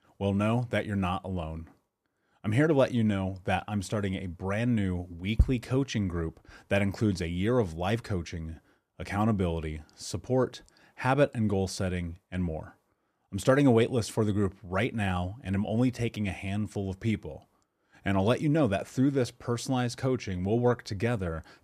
Well, know that you're not alone. I'm here to let you know that I'm starting a brand new weekly coaching group that includes a year of live coaching, accountability, support, habit and goal setting, and more. I'm starting a waitlist for the group right now and I'm only taking a handful of people. And I'll let you know that through this personalized coaching, we'll work together